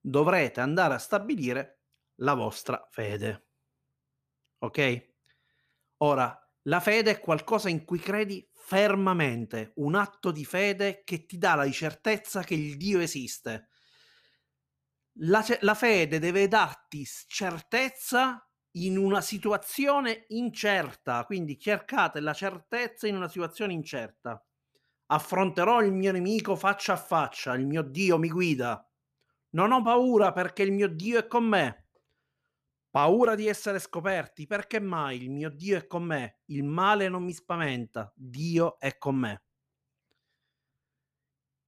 dovrete andare a stabilire la vostra fede, ok? Ora, la fede è qualcosa in cui credi fermamente, un atto di fede che ti dà la certezza che il Dio esiste. La, la fede deve darti certezza in una situazione incerta, quindi cercate la certezza in una situazione incerta. Affronterò il mio nemico faccia a faccia, il mio Dio mi guida. Non ho paura perché il mio Dio è con me. Paura di essere scoperti, perché mai il mio Dio è con me, il male non mi spaventa, Dio è con me.